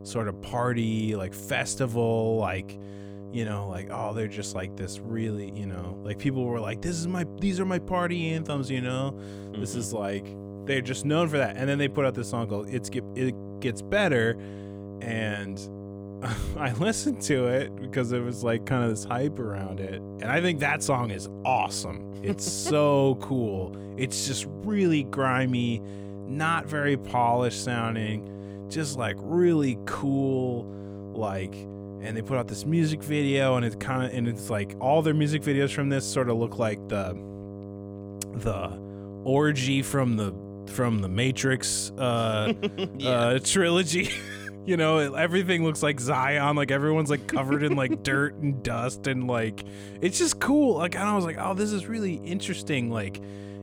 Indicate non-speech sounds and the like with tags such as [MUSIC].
sort of party like festival like you know like oh they're just like this really you know like people were like this is my these are my party anthems you know this mm-hmm. is like they're just known for that and then they put out this song called it's get, it gets better and. I listened to it because it was like kind of this hype around it. and I think that song is awesome. It's so [LAUGHS] cool. It's just really grimy, not very polished sounding, just like really cool like and they put out this music video and it's kind of and it's like all their music videos from this sort of look like the the orgy from the from the Matrix uh, [LAUGHS] [YEAH]. uh trilogy. [LAUGHS] You know, it, everything looks like Zion. Like everyone's like covered in [LAUGHS] like dirt and dust and like it's just cool. Like and I was like, oh, this is really interesting. Like